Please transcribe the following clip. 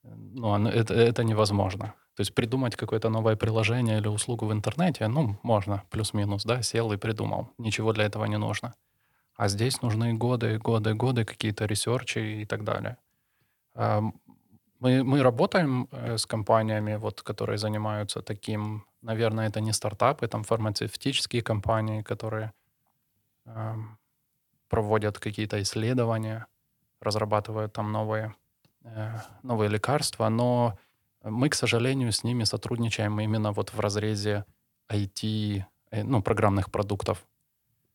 ну, это, это невозможно. То есть придумать какое-то новое приложение или услугу в интернете, ну, можно, плюс-минус, да, сел и придумал. Ничего для этого не нужно. А здесь нужны годы, годы, годы, какие-то ресерчи и так далее. Мы, мы работаем с компаниями, вот, которые занимаются таким, наверное, это не стартапы, там фармацевтические компании, которые проводят какие-то исследования, разрабатывают там новые, новые лекарства, но мы, к сожалению, с ними сотрудничаем именно вот в разрезе IT, ну, программных продуктов.